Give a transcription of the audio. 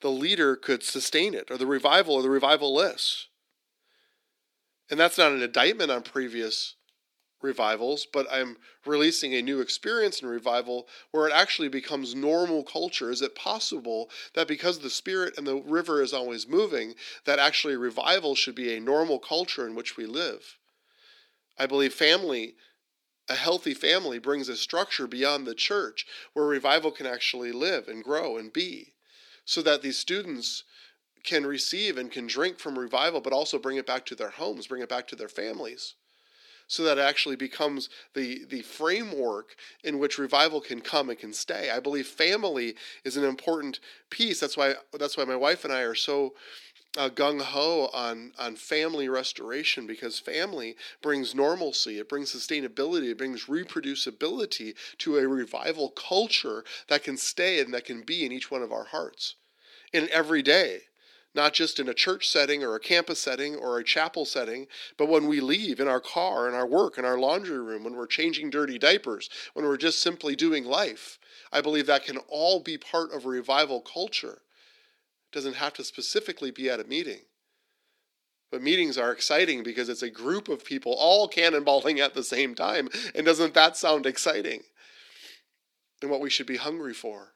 the leader could sustain it, or the revival, or the revival list. And that's not an indictment on previous revivals, but I'm releasing a new experience in revival where it actually becomes normal culture. Is it possible that because the spirit and the river is always moving, that actually revival should be a normal culture in which we live? I believe family a healthy family brings a structure beyond the church where revival can actually live and grow and be so that these students can receive and can drink from revival but also bring it back to their homes bring it back to their families so that it actually becomes the the framework in which revival can come and can stay i believe family is an important piece that's why that's why my wife and i are so Gung ho on, on family restoration because family brings normalcy, it brings sustainability, it brings reproducibility to a revival culture that can stay and that can be in each one of our hearts in every day, not just in a church setting or a campus setting or a chapel setting, but when we leave in our car, in our work, in our laundry room, when we're changing dirty diapers, when we're just simply doing life. I believe that can all be part of a revival culture. Doesn't have to specifically be at a meeting. But meetings are exciting because it's a group of people all cannonballing at the same time. And doesn't that sound exciting? And what we should be hungry for.